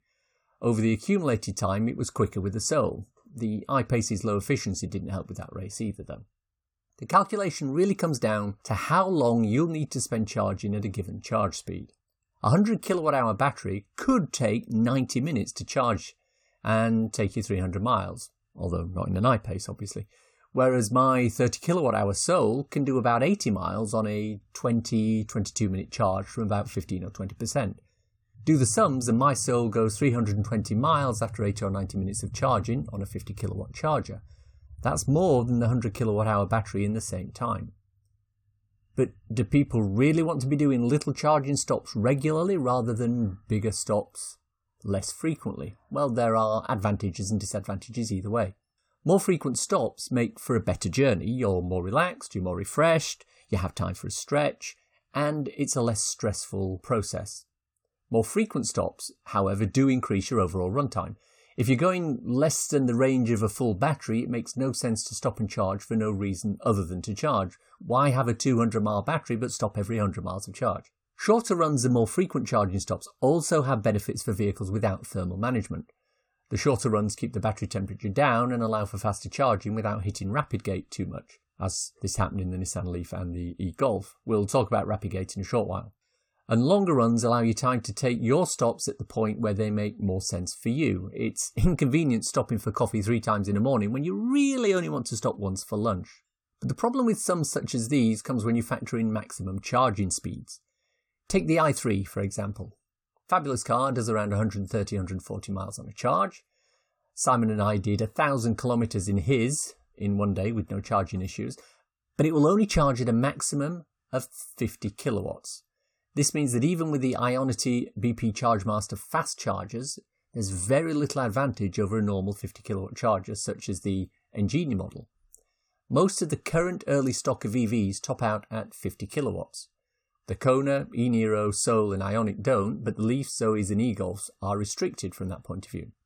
Over the accumulated time it was quicker with the Soul. The I-Pace's low efficiency didn't help with that race either though. The calculation really comes down to how long you'll need to spend charging at a given charge speed. A hundred kilowatt-hour battery could take 90 minutes to charge and take you 300 miles, although not in an eye pace, obviously, whereas my 30 kilowatt-hour sole can do about 80 miles on a 20 22 minute charge from about 15 or 20 percent. Do the sums and my soul goes 320 miles after 80 or 90 minutes of charging on a 50 kilowatt charger. That's more than the 100 kilowatt-hour battery in the same time. But do people really want to be doing little charging stops regularly rather than bigger stops less frequently? Well, there are advantages and disadvantages either way. More frequent stops make for a better journey. You're more relaxed, you're more refreshed, you have time for a stretch, and it's a less stressful process. More frequent stops, however, do increase your overall runtime if you're going less than the range of a full battery it makes no sense to stop and charge for no reason other than to charge why have a 200 mile battery but stop every 100 miles of charge shorter runs and more frequent charging stops also have benefits for vehicles without thermal management the shorter runs keep the battery temperature down and allow for faster charging without hitting rapid gate too much as this happened in the nissan leaf and the e-golf we'll talk about rapid gate in a short while and longer runs allow you time to take your stops at the point where they make more sense for you. It's inconvenient stopping for coffee three times in a morning when you really only want to stop once for lunch. But the problem with some such as these comes when you factor in maximum charging speeds. Take the i3, for example. Fabulous car does around 130, 140 miles on a charge. Simon and I did a thousand kilometres in his in one day with no charging issues, but it will only charge at a maximum of 50 kilowatts. This means that even with the Ionity BP Charge Master fast chargers, there's very little advantage over a normal 50kW charger such as the Engini model. Most of the current early stock of EVs top out at 50kW. The Kona, E Sol, Soul, and Ionic don't, but the Leafs, Zoe's, and E Golfs are restricted from that point of view.